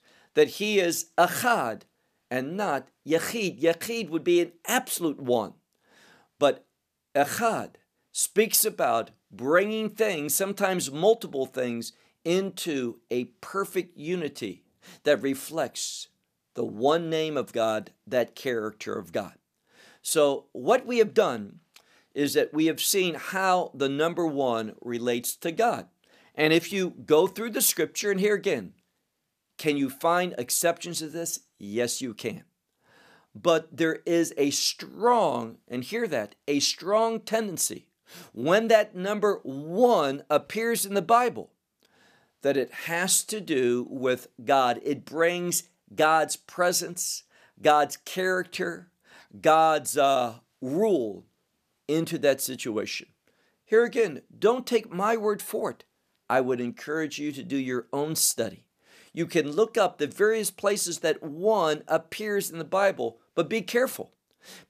that he is ahad and not yahid yachid would be an absolute one but ahad speaks about bringing things sometimes multiple things into a perfect unity that reflects the one name of god that character of god so what we have done is that we have seen how the number 1 relates to god and if you go through the scripture and hear again can you find exceptions to this? Yes, you can. But there is a strong, and hear that, a strong tendency when that number one appears in the Bible that it has to do with God. It brings God's presence, God's character, God's uh, rule into that situation. Here again, don't take my word for it. I would encourage you to do your own study. You can look up the various places that one appears in the Bible, but be careful